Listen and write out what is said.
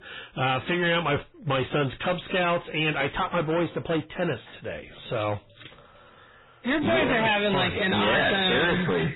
uh, figuring out my my son's Cub Scouts, and I taught my boys to play tennis today. So. Your boys Your, are having fun. like an yeah, awesome seriously